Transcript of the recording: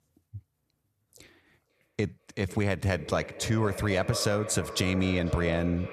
it, if we had had like two or three episodes of jamie and brienne